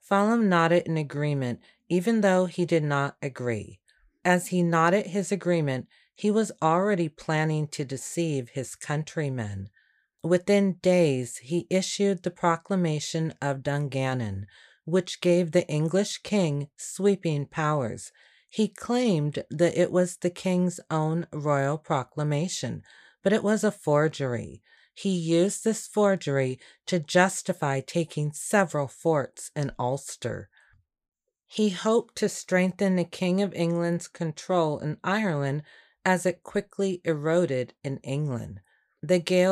Falem nodded in agreement, even though he did not agree. As he nodded his agreement, he was already planning to deceive his countrymen. Within days, he issued the Proclamation of Dungannon, which gave the English king sweeping powers. He claimed that it was the king's own royal proclamation, but it was a forgery. He used this forgery to justify taking several forts in Ulster. He hoped to strengthen the King of England's control in Ireland, as it quickly eroded in England. The